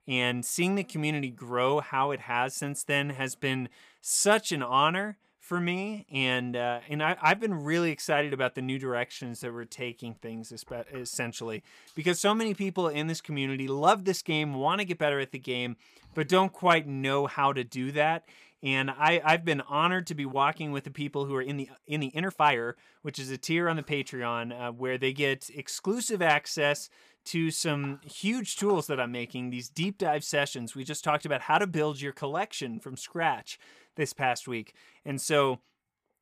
and seeing the community grow how it has since then has been such an honor for me, and uh, and I, I've been really excited about the new directions that we're taking things, espe- essentially, because so many people in this community love this game, want to get better at the game, but don't quite know how to do that. And I, I've been honored to be walking with the people who are in the in the Inner Fire, which is a tier on the Patreon uh, where they get exclusive access. To some huge tools that I'm making, these deep dive sessions. We just talked about how to build your collection from scratch this past week. And so